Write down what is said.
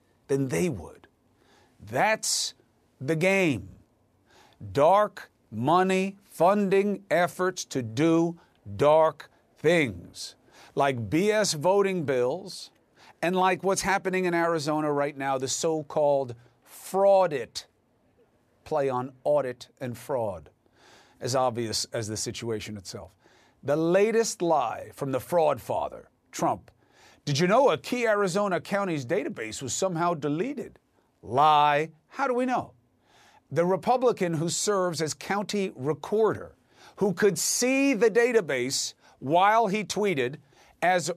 than they would that's the game dark money funding efforts to do Dark things like BS voting bills and like what's happening in Arizona right now, the so called fraud it play on audit and fraud, as obvious as the situation itself. The latest lie from the fraud father, Trump. Did you know a key Arizona county's database was somehow deleted? Lie. How do we know? The Republican who serves as county recorder. Who could see the database while he tweeted as